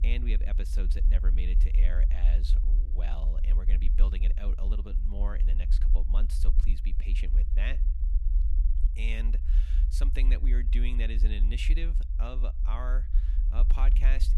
And we have episodes that never made it to air as well. And we're gonna be building it out a little bit more in the next couple of months. So please be patient with that. And something that we are doing that is an initiative of our uh, podcast